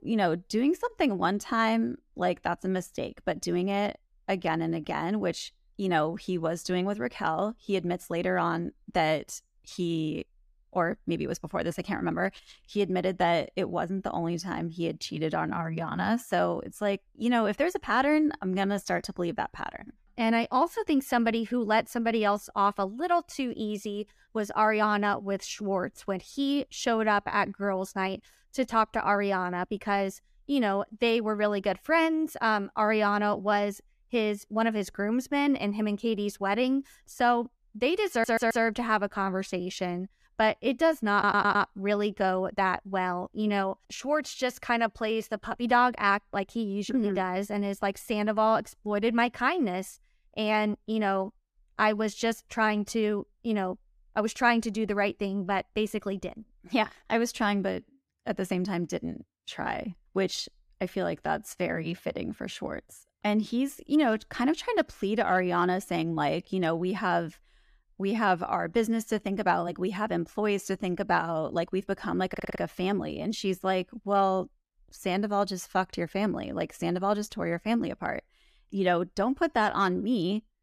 you know doing something one time like that's a mistake but doing it again and again which you know he was doing with raquel he admits later on that he or maybe it was before this. I can't remember. He admitted that it wasn't the only time he had cheated on Ariana. So it's like you know, if there's a pattern, I'm gonna start to believe that pattern. And I also think somebody who let somebody else off a little too easy was Ariana with Schwartz when he showed up at girls' night to talk to Ariana because you know they were really good friends. Um, Ariana was his one of his groomsmen in him and Katie's wedding, so they deserved to have a conversation but it does not really go that well you know schwartz just kind of plays the puppy dog act like he usually mm-hmm. does and is like sandoval exploited my kindness and you know i was just trying to you know i was trying to do the right thing but basically didn't yeah i was trying but at the same time didn't try which i feel like that's very fitting for schwartz and he's you know kind of trying to plead to ariana saying like you know we have We have our business to think about. Like, we have employees to think about. Like, we've become like a family. And she's like, Well, Sandoval just fucked your family. Like, Sandoval just tore your family apart. You know, don't put that on me.